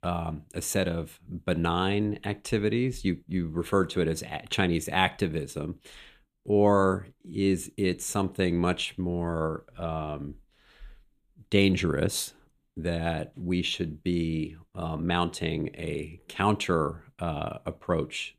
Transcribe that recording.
um, a set of benign activities? You you refer to it as Chinese activism, or is it something much more um, dangerous that we should be uh, mounting a counter uh, approach